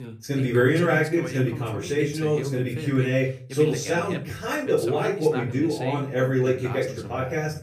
it's going to be very interactive it's going to be conversational it's going to be q&a so it'll sound kind of like what we do on every late kick extra podcast